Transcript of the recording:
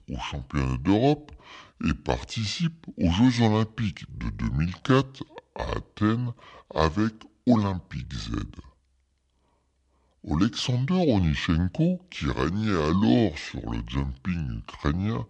aux championnats d'Europe et participe aux Jeux Olympiques de 2004 à Athènes avec Olympique Z. Oleksandr Onichenko, qui régnait alors sur le jumping ukrainien,